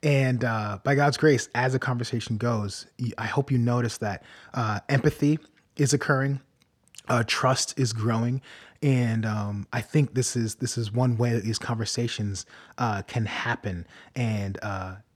and, uh, by God's grace, as the conversation goes, I hope you notice that, uh, empathy is occurring. Uh, trust is growing. And, um, I think this is, this is one way that these conversations, uh, can happen and, uh,